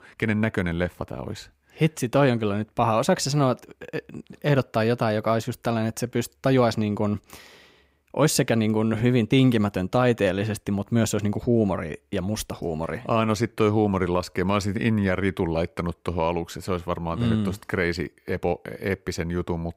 kenen näköinen leffa tämä olisi? Hitsi, toi on kyllä nyt paha, osasikö sä sanoa, että ehdottaa jotain, joka olisi just tällainen, että se pystyä tajuaisi niin kuin olisi sekä niin kuin hyvin tinkimätön taiteellisesti, mutta myös se olisi niin kuin huumori ja musta huumori. Ai ah, no sitten tuo huumori laskee. Mä olisin Inja Ritu laittanut tuohon aluksi. Se olisi varmaan mm. tehnyt tuosta crazy epo, eppisen jutun,